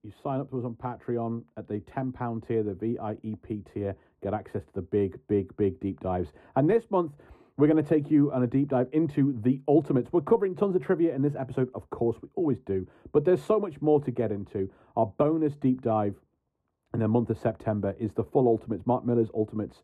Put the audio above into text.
you sign up to us on Patreon at the £10 tier, the VIEP tier, get access to the big, big, big deep dives. And this month, we're going to take you on a deep dive into the Ultimates. We're covering tons of trivia in this episode, of course, we always do, but there's so much more to get into. Our bonus deep dive. In the month of September, is the full Ultimates, Mark Miller's Ultimates,